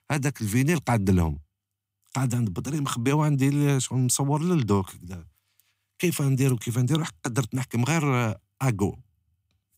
هذاك الفينيل قعد لهم قعد عند بدري مخبيو عندي شغل مصور للدوك كدا. كيف ندير وكيف ندير رحت قدرت نحكم غير اغو